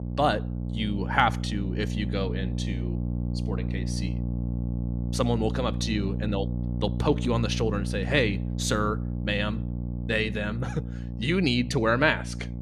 but you have to if you go into sporting kc someone will come up to you and they'll they'll poke you on the shoulder and say hey sir ma'am they them you need to wear a mask